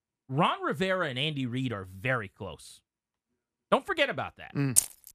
Ron Rivera and Andy Reid are very close. Don't forget about that. Mm.